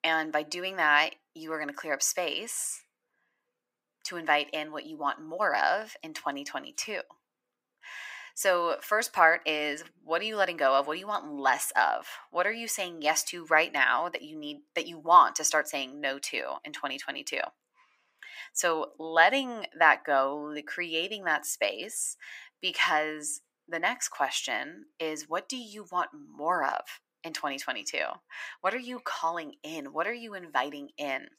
And by doing that, you are going to clear up space to invite in what you want more of in 2022. So first part is what are you letting go of? What do you want less of? What are you saying yes to right now that you need that you want to start saying no to in 2022? So letting that go, creating that space because the next question is what do you want more of in 2022? What are you calling in? What are you inviting in?